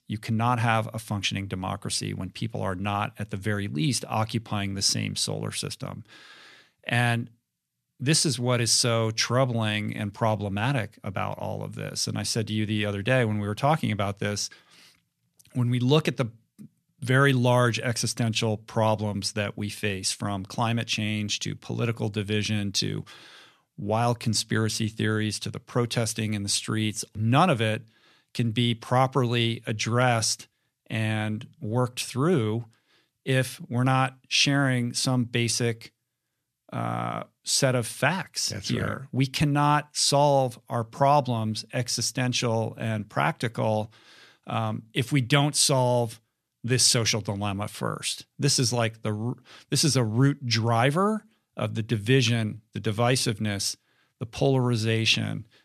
You cannot have a functioning democracy when people are not, at the very least, occupying the same solar system. And this is what is so troubling and problematic about all of this. And I said to you the other day when we were talking about this when we look at the very large existential problems that we face from climate change to political division to wild conspiracy theories to the protesting in the streets. none of it can be properly addressed and worked through if we're not sharing some basic uh, set of facts That's here. Right. We cannot solve our problems existential and practical um, if we don't solve this social dilemma first. this is like the this is a root driver of the division, the divisiveness, the polarization,